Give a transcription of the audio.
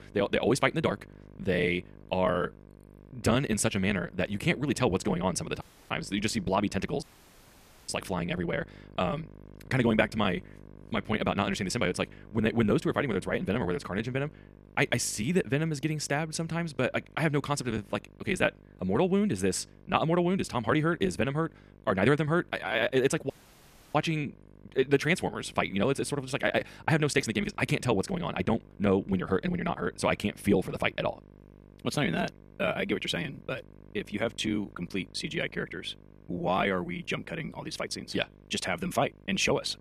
they they always fight in the dark they are done in such a manner that you can't really tell what's going on some of the times you just see blobby tentacles like flying everywhere um kind of going back to my my point about not understanding the symbiote, it's like when they, when those two are fighting, whether it's Riot and venom or whether it's carnage and venom, I, I see that venom is getting stabbed sometimes, but I, I have no concept of like, okay, is that a mortal wound? Is this not a mortal wound? Is Tom Hardy hurt? Is venom hurt? Are neither of them hurt? I, I, it's like watching the transformers fight, you know, it's, it's sort of just like, I, I, I have no stakes in the game because I can't tell what's going on. I don't, Know when you're hurt and when you're not hurt, so I can't feel for the fight at all. Well, it's not even that. Uh I get what you're saying, but if you have two complete CGI characters, why are we jump cutting all these fight scenes? Yeah, just have them fight and show us.